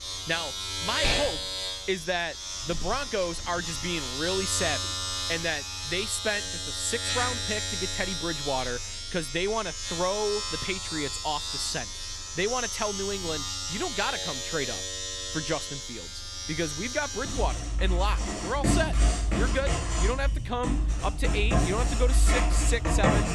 Now, my hope is that the Broncos are just being really savvy and that they spent just a six round pick to get Teddy Bridgewater because they want to throw the Patriots off the scent. They want to tell New England, you don't got to come trade up. For Justin Fields, because we've got Bridgewater and Locke, we're all set. You're good. You don't have to come up to eight. You don't have to go to six, six, seven,